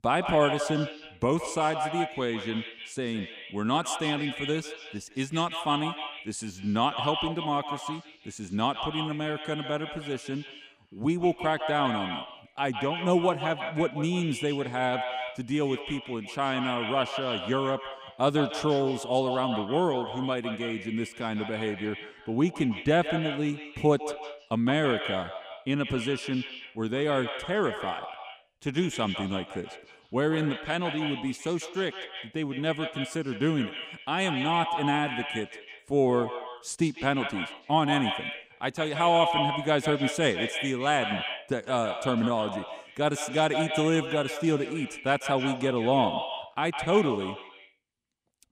bipartisan, both sides of the equation saying, we're not standing for this, this is not funny this is not helping democracy this is not putting america in a better position we will crack down on you i don't know what have what means they would have to deal with people in china russia europe other trolls all around the world who might engage in this kind of behavior but we can definitely put america in a position where they are terrified to do something like this wherein the penalty would be so strict that they would never consider doing it i am not an advocate for steep penalties on anything, I tell you, how often have you guys heard me say it? It's the Aladdin te- uh, terminology. Got to, got to eat to live. Got to steal to eat. That's how we get along. I totally